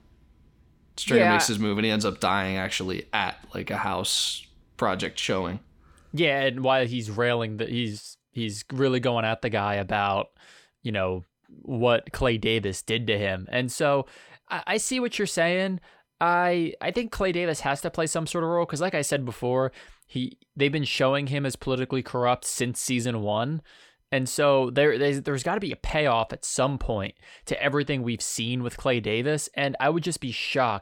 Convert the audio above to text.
Stranger yeah. makes his move and he ends up dying actually at like a house project showing. Yeah, and while he's railing, that he's he's really going at the guy about you know what Clay Davis did to him, and so I, I see what you're saying. I I think Clay Davis has to play some sort of role because, like I said before, he they've been showing him as politically corrupt since season one. And so there there's, there's got to be a payoff at some point to everything we've seen with Clay Davis and I would just be